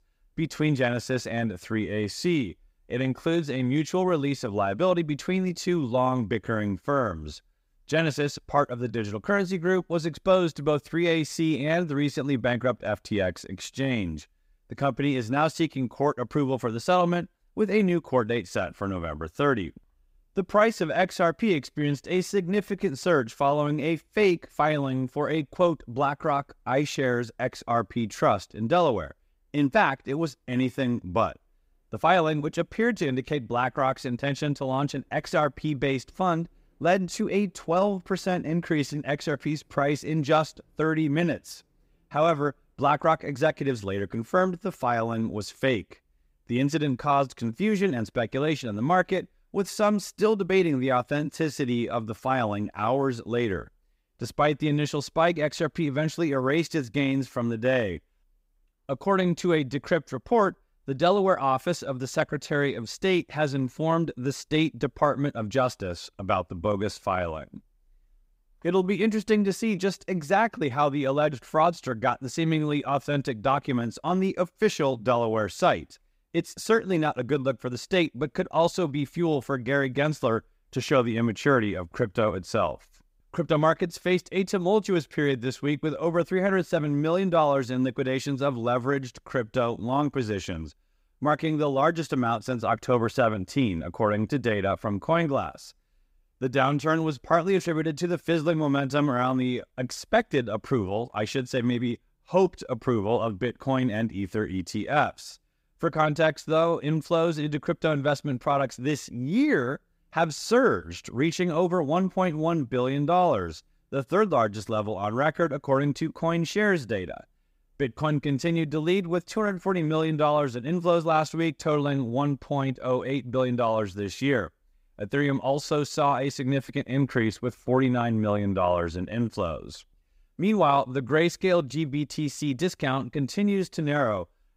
between genesis and 3ac it includes a mutual release of liability between the two long bickering firms Genesis, part of the digital currency group, was exposed to both 3AC and the recently bankrupt FTX exchange. The company is now seeking court approval for the settlement with a new court date set for November 30. The price of XRP experienced a significant surge following a fake filing for a quote BlackRock iShares XRP Trust in Delaware. In fact, it was anything but. The filing, which appeared to indicate BlackRock's intention to launch an XRP-based fund, Led to a 12% increase in XRP's price in just 30 minutes. However, BlackRock executives later confirmed the filing was fake. The incident caused confusion and speculation in the market, with some still debating the authenticity of the filing hours later. Despite the initial spike, XRP eventually erased its gains from the day. According to a Decrypt report, the Delaware Office of the Secretary of State has informed the State Department of Justice about the bogus filing. It'll be interesting to see just exactly how the alleged fraudster got the seemingly authentic documents on the official Delaware site. It's certainly not a good look for the state, but could also be fuel for Gary Gensler to show the immaturity of crypto itself. Crypto markets faced a tumultuous period this week with over $307 million in liquidations of leveraged crypto long positions, marking the largest amount since October 17, according to data from CoinGlass. The downturn was partly attributed to the fizzling momentum around the expected approval, I should say, maybe hoped approval of Bitcoin and Ether ETFs. For context, though, inflows into crypto investment products this year. Have surged, reaching over $1.1 billion, the third largest level on record, according to CoinShares data. Bitcoin continued to lead with $240 million in inflows last week, totaling $1.08 billion this year. Ethereum also saw a significant increase with $49 million in inflows. Meanwhile, the grayscale GBTC discount continues to narrow